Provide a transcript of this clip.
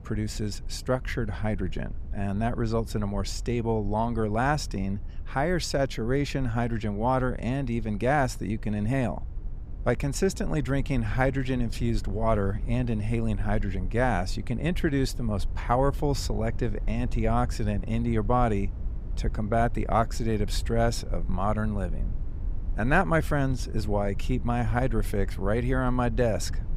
produces structured hydrogen, and that results in a more stable, longer lasting, higher saturation hydrogen water and even gas that you can inhale. By consistently drinking hydrogen infused water and inhaling hydrogen gas, you can introduce the most powerful selective antioxidant into your body to combat the oxidative stress of modern living. And that, my friends, is why I keep my Hydrofix right here on my desk